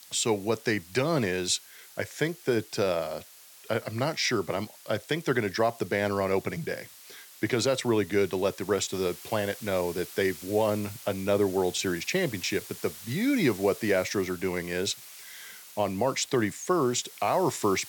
So what they've done is, I think that. Uh, I'm not sure, but I'm. I think they're going to drop the banner on opening day, because that's really good to let the rest of the planet know that they've won another World Series championship. But the beauty of what the Astros are doing is on March 31st, our first